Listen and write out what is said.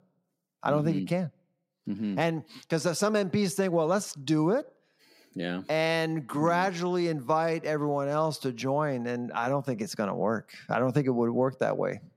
mm-hmm. think it can Mm-hmm. And because some MPs think, well, let's do it, yeah, and mm-hmm. gradually invite everyone else to join, and I don't think it's going to work. I don't think it would work that way.